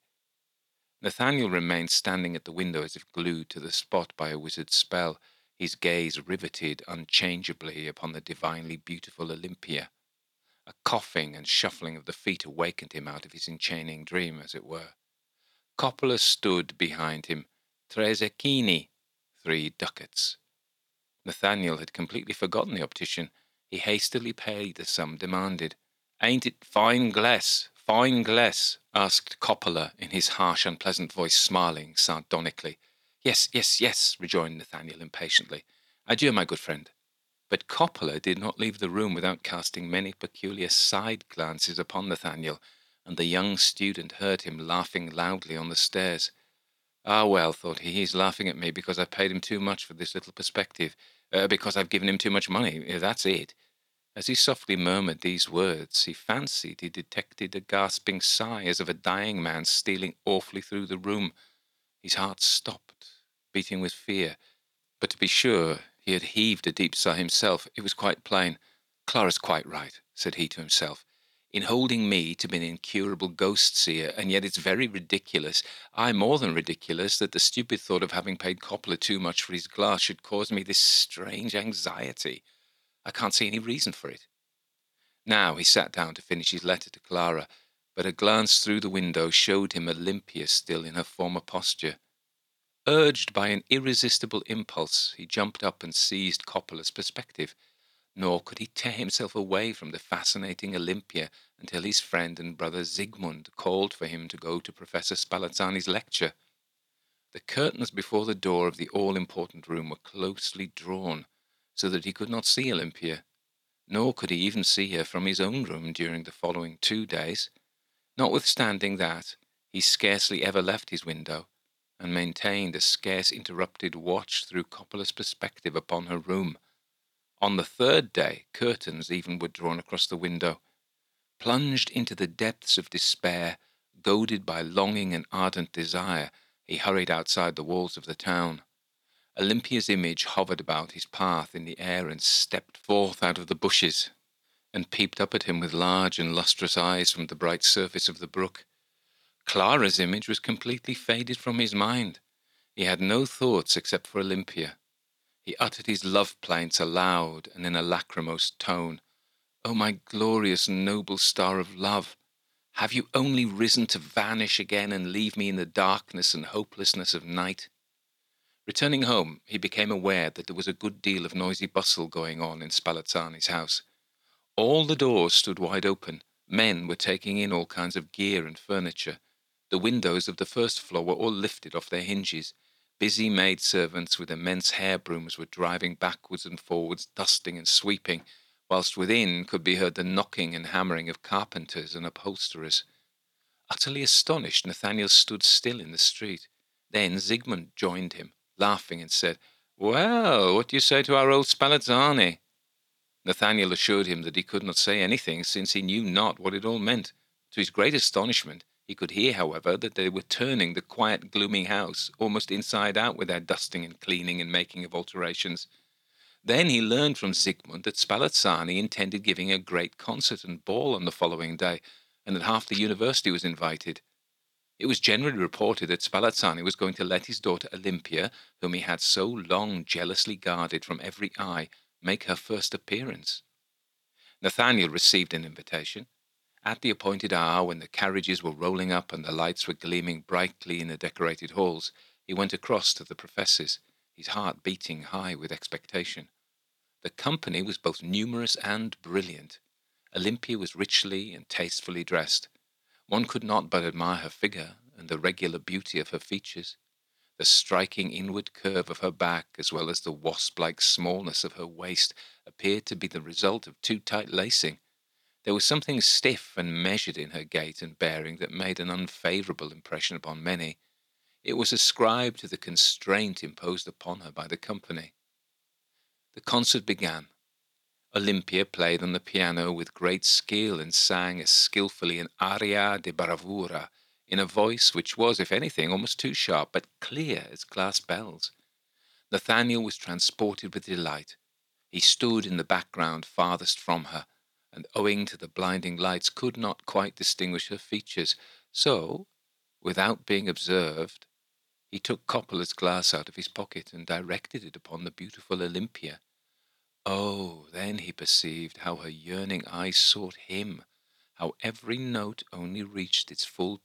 Nathaniel remained standing at the window as if glued to the spot by a wizard's spell, his gaze riveted unchangeably upon the divinely beautiful Olympia. A coughing and shuffling of the feet awakened him out of his enchaining dream, as it were. Coppola stood behind him, trezecchini, three ducats. Nathaniel had completely forgotten the optician. He hastily paid the sum demanded. Ain't it fine glass, fine glass? asked Coppola in his harsh, unpleasant voice, smiling sardonically. Yes, yes, yes, rejoined Nathaniel impatiently. Adieu, my good friend. But Coppola did not leave the room without casting many peculiar side glances upon Nathaniel, and the young student heard him laughing loudly on the stairs. Ah, well, thought he, he's laughing at me because I've paid him too much for this little perspective, uh, because I've given him too much money, that's it. As he softly murmured these words, he fancied he detected a gasping sigh as of a dying man stealing awfully through the room. His heart stopped, beating with fear, but to be sure, he had heaved a deep sigh himself. It was quite plain, Clara's quite right," said he to himself, "in holding me to be an incurable ghost-seer, and yet it's very ridiculous—I more than ridiculous—that the stupid thought of having paid Coppola too much for his glass should cause me this strange anxiety. I can't see any reason for it. Now he sat down to finish his letter to Clara, but a glance through the window showed him Olympia still in her former posture. Urged by an irresistible impulse, he jumped up and seized Coppola's perspective, nor could he tear himself away from the fascinating Olympia until his friend and brother Siegmund called for him to go to Professor Spalazzani's lecture. The curtains before the door of the all-important room were closely drawn, so that he could not see Olympia, nor could he even see her from his own room during the following two days. Notwithstanding that, he scarcely ever left his window and maintained a scarce interrupted watch through coppola's perspective upon her room on the third day curtains even were drawn across the window. plunged into the depths of despair goaded by longing and ardent desire he hurried outside the walls of the town olympia's image hovered about his path in the air and stepped forth out of the bushes and peeped up at him with large and lustrous eyes from the bright surface of the brook. Clara's image was completely faded from his mind. He had no thoughts except for Olympia. He uttered his love plaints aloud and in a lachrymose tone. Oh, my glorious and noble star of love! Have you only risen to vanish again and leave me in the darkness and hopelessness of night? Returning home, he became aware that there was a good deal of noisy bustle going on in Spalazzani's house. All the doors stood wide open. Men were taking in all kinds of gear and furniture. The windows of the first floor were all lifted off their hinges. Busy maid servants with immense hair brooms were driving backwards and forwards, dusting and sweeping, whilst within could be heard the knocking and hammering of carpenters and upholsterers. Utterly astonished, Nathaniel stood still in the street. Then Zygmunt joined him, laughing, and said, Well, what do you say to our old Spalazzani? Nathaniel assured him that he could not say anything, since he knew not what it all meant. To his great astonishment, he could hear, however, that they were turning the quiet, gloomy house almost inside out with their dusting and cleaning and making of alterations. Then he learned from Sigmund that Spalazzani intended giving a great concert and ball on the following day, and that half the university was invited. It was generally reported that Spalazzani was going to let his daughter Olympia, whom he had so long jealously guarded from every eye, make her first appearance. Nathaniel received an invitation. At the appointed hour, when the carriages were rolling up and the lights were gleaming brightly in the decorated halls, he went across to the professor's, his heart beating high with expectation. The company was both numerous and brilliant. Olympia was richly and tastefully dressed. One could not but admire her figure and the regular beauty of her features. The striking inward curve of her back as well as the wasp like smallness of her waist appeared to be the result of too tight lacing. There was something stiff and measured in her gait and bearing that made an unfavorable impression upon many. It was ascribed to the constraint imposed upon her by the company. The concert began. Olympia played on the piano with great skill and sang as skilfully an aria de bravura in a voice which was, if anything, almost too sharp but clear as glass bells. Nathaniel was transported with delight. He stood in the background, farthest from her and owing to the blinding lights could not quite distinguish her features. So, without being observed, he took Coppola's glass out of his pocket and directed it upon the beautiful Olympia. Oh, then he perceived how her yearning eyes sought him, how every note only reached its full